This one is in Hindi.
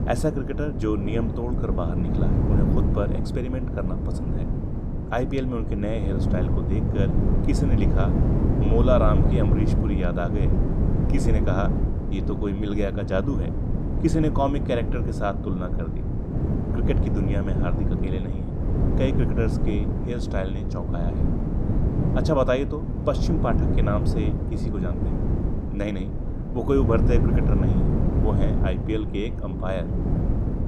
ऐसा क्रिकेटर जो नियम तोड़कर बाहर निकला है उन्हें खुद पर एक्सपेरिमेंट करना पसंद है आईपीएल में उनके नए हेयर स्टाइल को देख किसी ने लिखा मोला राम के अमरीशपुरी याद आ गए किसी ने कहा ये तो कोई मिल गया का जादू है किसी ने कॉमिक कैरेक्टर के साथ तुलना कर दी क्रिकेट की दुनिया में हार्दिक अकेले नहीं है कई क्रिकेटर्स के हेयर स्टाइल ने चौंकाया है अच्छा बताइए तो पश्चिम पाठक के नाम से किसी को जानते हैं नहीं नहीं वो कोई उभरते क्रिकेटर नहीं है वो हैं आईपीएल के एक अंपायर